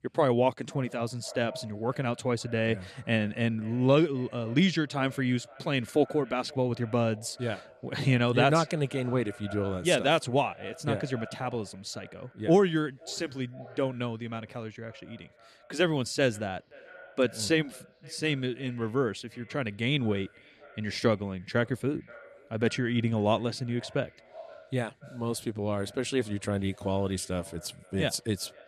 you are probably walking twenty thousand steps, and you are working out twice a day, yeah. and and lo- uh, leisure time for you is playing full court basketball with your buds. Yeah, you know, are not going to gain weight if you do all that. Yeah, stuff. that's why it's not because yeah. your metabolism psycho, yeah. or you simply don't know the amount of calories you are actually eating. Because everyone says that, but mm. same same in reverse. If you are trying to gain weight and you are struggling, track your food. I bet you are eating a lot less than you expect. Yeah, most people are, especially if you're trying to eat quality stuff. It's it's yeah. it's, it's